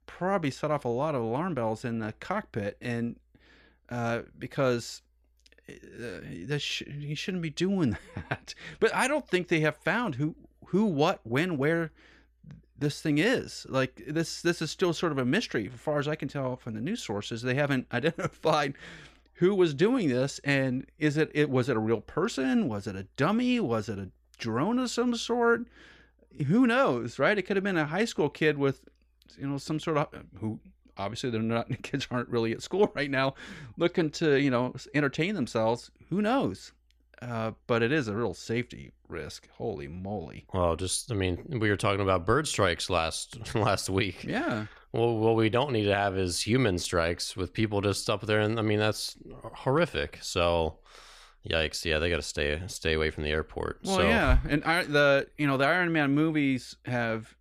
probably set off a lot of alarm bells in the cockpit. And uh, because he uh, sh- shouldn't be doing that. But I don't think they have found who, who, what, when, where th- this thing is. Like this, this is still sort of a mystery, as far as I can tell from the news sources. They haven't identified who was doing this, and is it? It was it a real person? Was it a dummy? Was it a drone of some sort? Who knows, right? It could have been a high school kid with, you know, some sort of who. Obviously, they're not, the kids aren't really at school right now, looking to you know entertain themselves. Who knows? Uh But it is a real safety risk. Holy moly! Well, just I mean, we were talking about bird strikes last last week. Yeah. Well, what we don't need to have is human strikes with people just up there, and I mean that's horrific. So, yikes! Yeah, they got to stay stay away from the airport. Well, so. yeah, and our, the you know the Iron Man movies have.